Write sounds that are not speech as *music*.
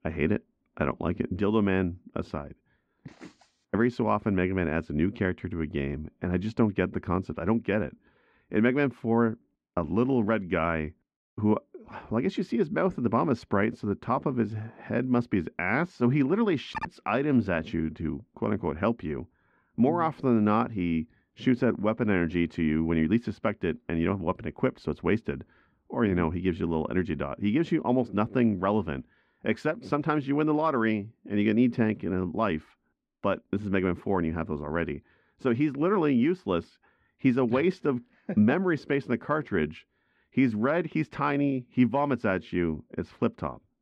I hate it. I don't like it. Dildo man aside. Every so often Mega Man adds a new character to a game and I just don't get the concept. I don't get it. In Mega Man 4, a little red guy who well, I guess you see his mouth at the is sprite, so the top of his head must be his ass. So he literally shits items at you to "quote unquote" help you. More often than not, he shoots that weapon energy to you when you least suspect it, and you don't have a weapon equipped, so it's wasted. Or you know, he gives you a little energy dot. He gives you almost nothing relevant, except sometimes you win the lottery and you get an E tank and a life. But this is Mega Man Four, and you have those already. So he's literally useless. He's a waste of memory *laughs* space in the cartridge he's red he's tiny he vomits at you it's flip-top